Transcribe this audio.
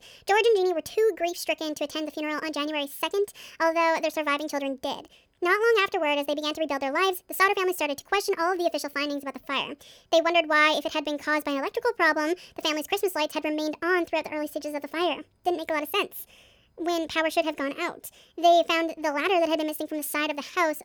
George and Jeannie were too grief-stricken to attend the funeral on January 2nd, although their surviving children did. Not long afterward, as they began to rebuild their lives, the Sauter family started to question all of the official findings about the fire. They wondered why, if it had been caused by an electrical problem, the family's Christmas lights had remained on throughout the early stages of the fire. Didn't make a lot of sense when power should have gone out. They found the ladder that had been missing from the side of the house